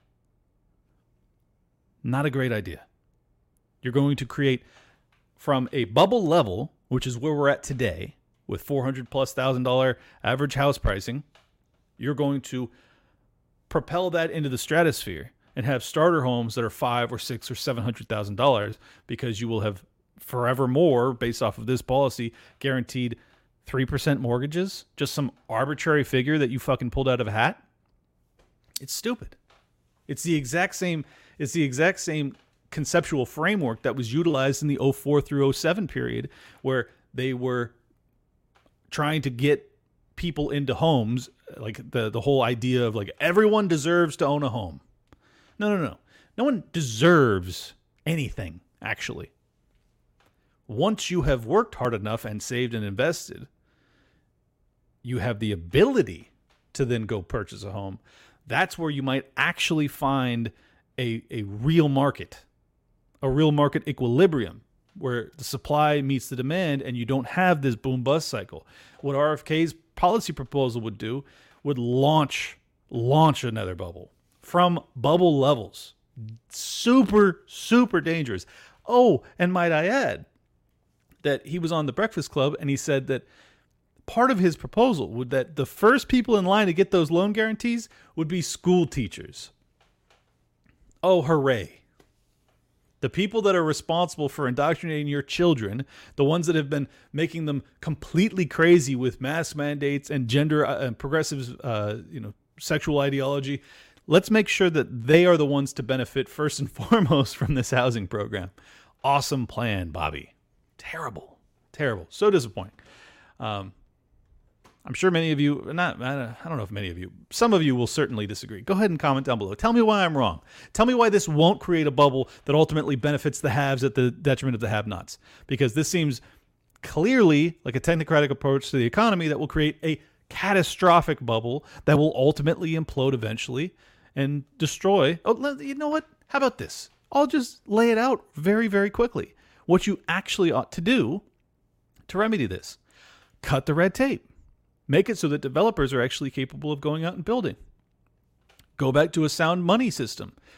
Not a great idea. You're going to create from a bubble level, which is where we're at today, with 400 plus thousand dollar average house pricing, you're going to propel that into the stratosphere and have starter homes that are five or six or $700,000 because you will have forever more based off of this policy guaranteed 3% mortgages? Just some arbitrary figure that you fucking pulled out of a hat. It's stupid. It's the exact same it's the exact same conceptual framework that was utilized in the 04 through 07 period where they were trying to get people into homes, like the the whole idea of like everyone deserves to own a home. No, no, no. No one deserves anything, actually. Once you have worked hard enough and saved and invested, you have the ability to then go purchase a home that's where you might actually find a, a real market a real market equilibrium where the supply meets the demand and you don't have this boom bust cycle what rfk's policy proposal would do would launch launch another bubble from bubble levels super super dangerous oh and might i add that he was on the breakfast club and he said that Part of his proposal would that the first people in line to get those loan guarantees would be school teachers. Oh hooray! The people that are responsible for indoctrinating your children, the ones that have been making them completely crazy with mask mandates and gender uh, and progressives, uh, you know, sexual ideology. Let's make sure that they are the ones to benefit first and foremost from this housing program. Awesome plan, Bobby. Terrible, terrible. So disappointing. Um, I'm sure many of you—not, I don't know if many of you—some of you will certainly disagree. Go ahead and comment down below. Tell me why I'm wrong. Tell me why this won't create a bubble that ultimately benefits the haves at the detriment of the have-nots. Because this seems clearly like a technocratic approach to the economy that will create a catastrophic bubble that will ultimately implode eventually and destroy. Oh, you know what? How about this? I'll just lay it out very, very quickly. What you actually ought to do to remedy this: cut the red tape. Make it so that developers are actually capable of going out and building. Go back to a sound money system